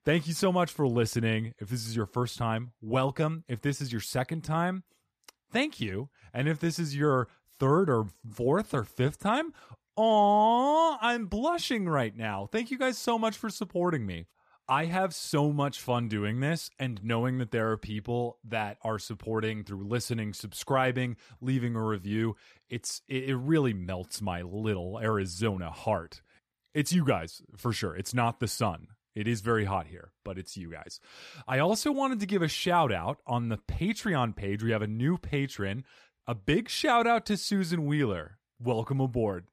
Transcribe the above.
Thank you so much for listening. If this is your first time, welcome. If this is your second time, thank you. And if this is your third or fourth or fifth time aww i'm blushing right now thank you guys so much for supporting me i have so much fun doing this and knowing that there are people that are supporting through listening subscribing leaving a review it's it really melts my little arizona heart it's you guys for sure it's not the sun it is very hot here but it's you guys i also wanted to give a shout out on the patreon page we have a new patron a big shout out to susan wheeler Welcome aboard.